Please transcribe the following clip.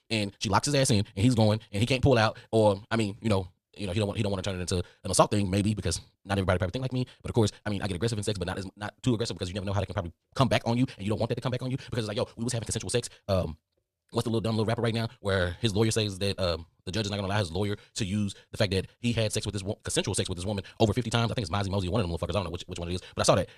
And she locks his ass in and he's going and he can't pull out, or I mean, you know, you know, he don't want he don't want to turn it into an assault thing, maybe, because not everybody probably think like me but of course i mean i get aggressive in sex but not as not too aggressive because you never know how that can probably come back on you and you don't want that to come back on you because it's like yo we was having consensual sex um what's the little dumb little rapper right now where his lawyer says that um the judge is not going to allow his lawyer to use the fact that he had sex with this wo- consensual sex with this woman over 50 times i think it's Mizey Mosey or one of them little fuckers i don't know which which one it is but i saw that